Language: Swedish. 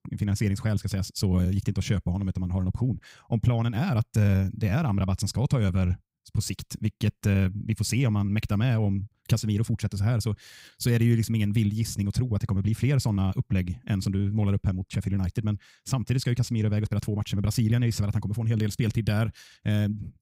finansieringsskäl ska jag säga, så, så eh, gick det inte att köpa honom utan man har en option. Om planen är att eh, det är Amrabat som ska ta över på sikt, vilket eh, vi får se om man mäktar med om Casemiro fortsätter så här, så så är det ju liksom ingen villgissning gissning att tro att det kommer bli fler sådana upplägg än som du målar upp här mot Sheffield United. Men samtidigt ska ju Casemiro iväg och spela två matcher med Brasilien. Jag gissar väl att han kommer få en hel del speltid där.